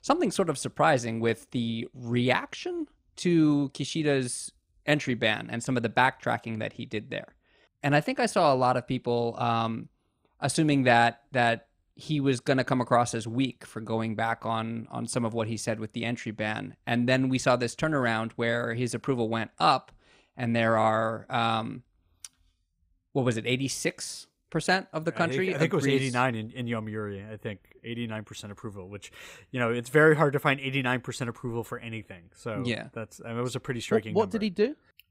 something sort of surprising with the reaction to Kishida's entry ban and some of the backtracking that he did there. And I think I saw a lot of people um, assuming that that he was going to come across as weak for going back on on some of what he said with the entry ban, and then we saw this turnaround where his approval went up, and there are um, what was it, eighty six percent of the country? I think, I think it was eighty nine in, in Yuri, I think eighty nine percent approval. Which you know, it's very hard to find eighty nine percent approval for anything. So yeah, that's I mean, it was a pretty striking. What, what did he do?